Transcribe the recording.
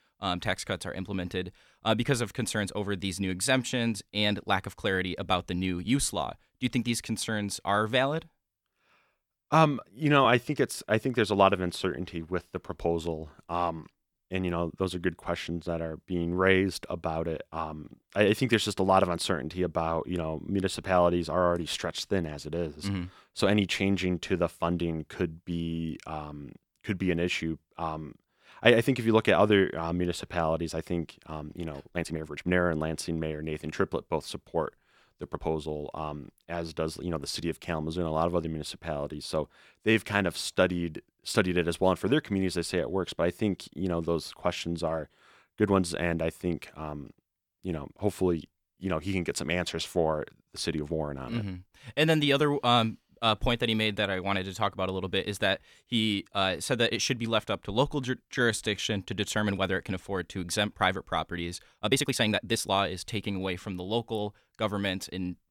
um, tax cuts are implemented uh, because of concerns over these new exemptions and lack of clarity about the new use law do you think these concerns are valid um, you know i think it's i think there's a lot of uncertainty with the proposal um, and you know those are good questions that are being raised about it um, i think there's just a lot of uncertainty about you know municipalities are already stretched thin as it is mm-hmm. so any changing to the funding could be um, could be an issue um, I, I think if you look at other uh, municipalities i think um, you know lansing mayor virginia Manera and lansing mayor nathan triplett both support the proposal um, as does you know the city of Kalamazoo and a lot of other municipalities so they've kind of studied studied it as well and for their communities they say it works but i think you know those questions are good ones and i think um, you know hopefully you know he can get some answers for the city of warren on mm-hmm. it and then the other um, uh, point that he made that i wanted to talk about a little bit is that he uh, said that it should be left up to local ju- jurisdiction to determine whether it can afford to exempt private properties uh, basically saying that this law is taking away from the local government and